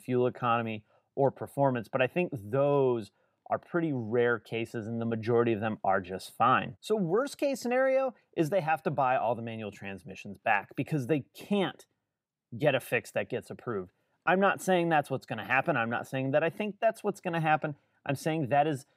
fuel economy or performance. But I think those are pretty rare cases and the majority of them are just fine. So, worst case scenario is they have to buy all the manual transmissions back because they can't get a fix that gets approved. I'm not saying that's what's going to happen. I'm not saying that I think that's what's going to happen. I'm saying that is